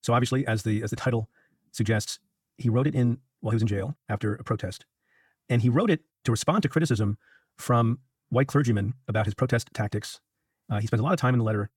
so obviously as the as the title suggests he wrote it in while well, he was in jail after a protest and he wrote it to respond to criticism from white clergymen about his protest tactics uh, he spends a lot of time in the letter